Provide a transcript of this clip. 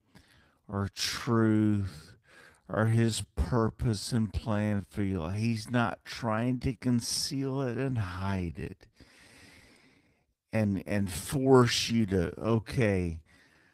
or truth or His purpose and plan for you. He's not trying to conceal it and hide it and, and force you to, okay